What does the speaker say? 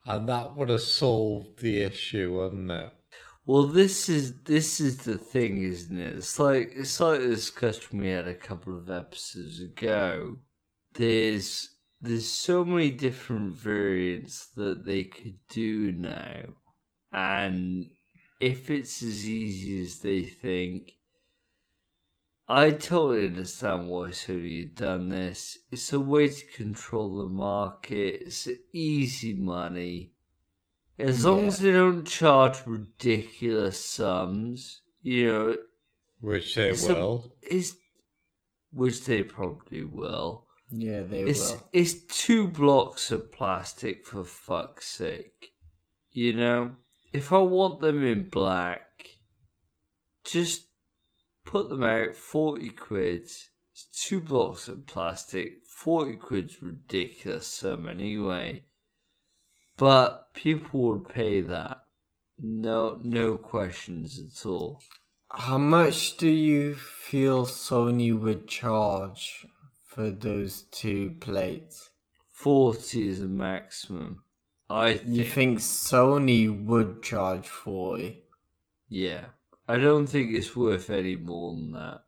and that would have solved the issue, wouldn't it? Well, this is this is the thing, isn't it? It's like it's like the discussion we had a couple of episodes ago. There's, there's so many different variants that they could do now, and if it's as easy as they think, I totally understand why Sony had done this. It's a way to control the market. It's easy money, as yeah. long as they don't charge ridiculous sums. You know, which they it's a, will. It's, which they probably will. Yeah, they it's, will. It's two blocks of plastic for fuck's sake. You know, if I want them in black, just put them out. Forty quid. It's two blocks of plastic. Forty quid's ridiculous sum anyway, but people would pay that. No, no questions at all. How much do you feel Sony would charge for those two plates? Forty is a maximum. I think. you think Sony would charge forty? Yeah, I don't think it's worth any more than that.